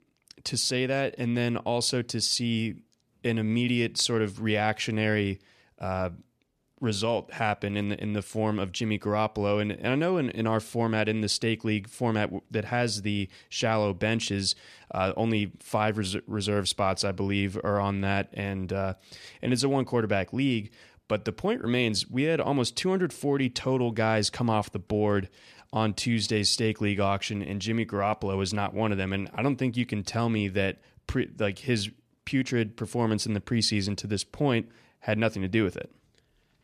to say that, and then also to see an immediate sort of reactionary uh, result happen in the in the form of Jimmy Garoppolo. And, and I know in, in our format, in the stake league format that has the shallow benches, uh, only five res- reserve spots, I believe, are on that, and uh, and it's a one quarterback league but the point remains we had almost 240 total guys come off the board on tuesday's stake league auction and jimmy garoppolo is not one of them and i don't think you can tell me that pre, like his putrid performance in the preseason to this point had nothing to do with it